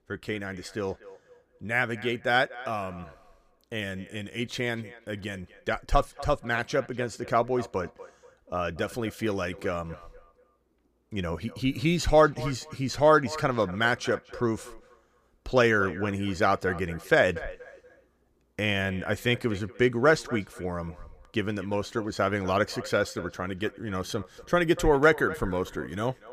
for K9 to still navigate that um, and in Achan again da- tough tough matchup against the Cowboys but uh, definitely feel like um, you know he, he he's hard he's he's hard he's kind of a matchup proof player when he's out there getting fed and I think it was a big rest week for him given that Moster was having a lot of success they were trying to get you know some trying to get to a record for Moster you know